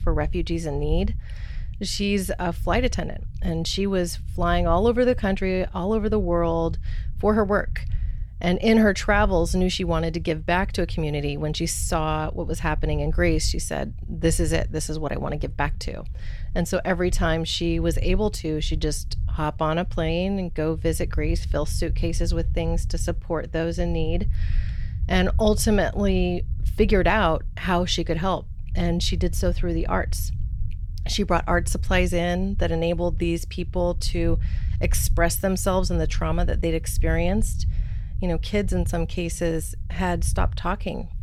for Refugees in Need, she's a flight attendant and she was flying all over the country, all over the world for her work. And in her travels, knew she wanted to give back to a community when she saw what was happening in Greece, she said, this is it, this is what I want to give back to. And so every time she was able to, she'd just hop on a plane and go visit Greece, fill suitcases with things to support those in need and ultimately figured out how she could help. And she did so through the arts. She brought art supplies in that enabled these people to express themselves in the trauma that they'd experienced you know kids in some cases had stopped talking